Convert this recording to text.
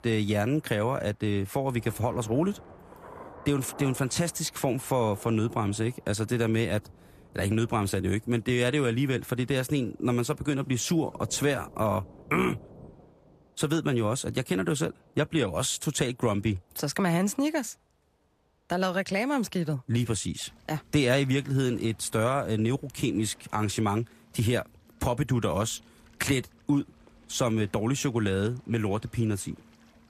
hjernen kræver, at vi at vi kan forholde os roligt. Det er jo en, det er jo en fantastisk form for, for nødbremse, ikke? Altså det der med, at... Eller ikke nødbremse er det jo ikke, men det er det jo alligevel, fordi det er sådan en... Når man så begynder at blive sur og tvær og... Øh, så ved man jo også, at jeg kender det jo selv. Jeg bliver jo også totalt grumpy. Så skal man have en sneakers. Der er lavet reklamer om skidtet. Lige præcis. Ja. Det er i virkeligheden et større neurokemisk arrangement. De her poppedutter også klædt ud som dårlig chokolade med lorte i.